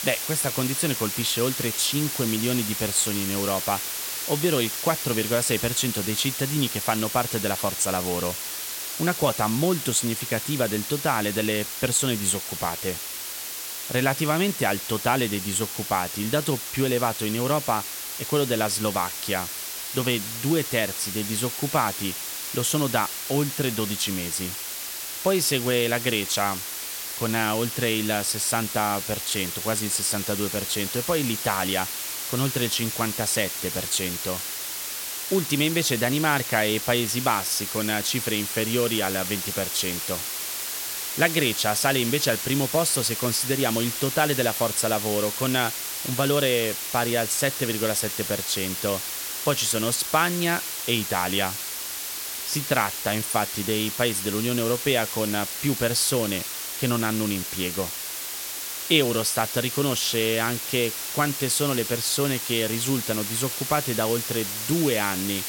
beh, questa condizione colpisce oltre 5 milioni di persone in Europa, ovvero il 4,6% dei cittadini che fanno parte della forza lavoro una quota molto significativa del totale delle persone disoccupate. Relativamente al totale dei disoccupati, il dato più elevato in Europa è quello della Slovacchia, dove due terzi dei disoccupati lo sono da oltre 12 mesi. Poi segue la Grecia, con oltre il 60%, quasi il 62%, e poi l'Italia, con oltre il 57%. Ultime invece Danimarca e Paesi Bassi, con cifre inferiori al 20%. La Grecia sale invece al primo posto se consideriamo il totale della forza lavoro, con un valore pari al 7,7%. Poi ci sono Spagna e Italia. Si tratta infatti dei Paesi dell'Unione Europea con più persone che non hanno un impiego. Eurostat riconosce anche quante sono le persone che risultano disoccupate da oltre due anni,